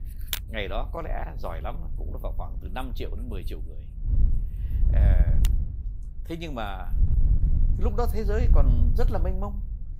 ngày đó có lẽ giỏi lắm cũng là vào khoảng từ 5 triệu đến 10 triệu người. Thế nhưng mà thì lúc đó thế giới còn rất là mênh mông,